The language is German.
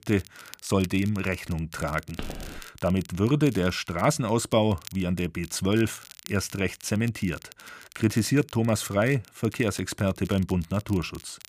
soll dem Rechnung tragen. Damit würde der Straßenausbau wie an der B12 erst recht zementiert, kritisiert Thomas Frei, Verkehrsexperte beim Bund Naturschutz.